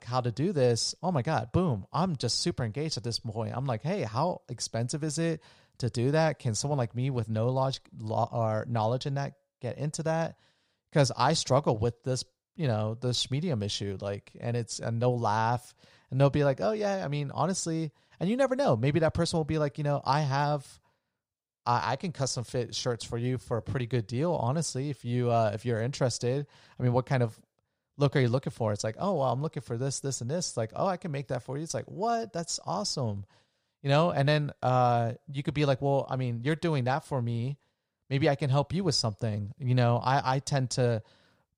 how to do this, oh my God, boom. I'm just super engaged at this point. I'm like, hey, how expensive is it to do that? Can someone like me with no logic law, or knowledge in that get into that? Because I struggle with this you know, the medium issue, like and it's and no laugh and they'll be like, Oh yeah, I mean, honestly, and you never know. Maybe that person will be like, you know, I have I, I can custom fit shirts for you for a pretty good deal, honestly, if you uh if you're interested. I mean, what kind of look are you looking for? It's like, oh well I'm looking for this, this and this. It's like, oh I can make that for you. It's like, what? That's awesome. You know, and then uh you could be like, well, I mean, you're doing that for me. Maybe I can help you with something. You know, I I tend to